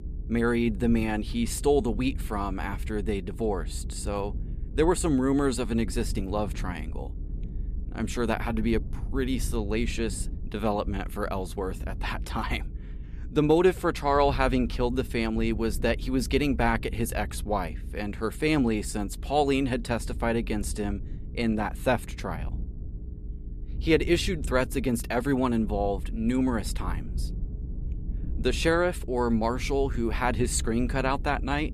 married the man he stole the wheat from after they divorced, so there were some rumors of an existing love triangle. I'm sure that had to be a pretty salacious development for Ellsworth at that time. The motive for Charles having killed the family was that he was getting back at his ex-wife and her family since Pauline had testified against him in that theft trial. He had issued threats against everyone involved numerous times. The sheriff or marshal who had his screen cut out that night,